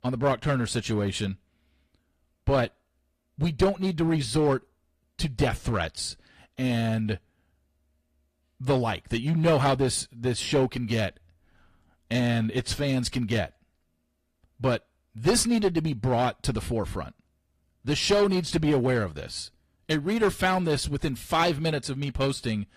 on the Brock Turner situation. But we don't need to resort to death threats and the like that you know how this this show can get and its fans can get. But this needed to be brought to the forefront. The show needs to be aware of this. A reader found this within five minutes of me posting